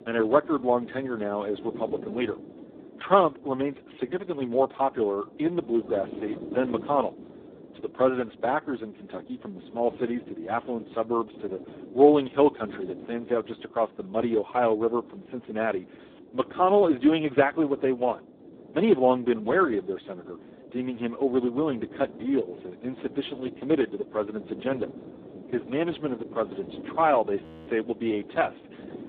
and a record long tenure now as Republican leader. Trump remains significantly more popular in the bluegrass state than McConnell. To the president's backers in Kentucky, from the small cities to the affluent suburbs to the rolling hill country that fans out just across the muddy Ohio River from Cincinnati, McConnell is doing exactly what they want. Many have long been wary of their senator, deeming him overly willing to cut deals and insufficiently committed to the president's agenda. His management of the president's trial, they say, will be a test.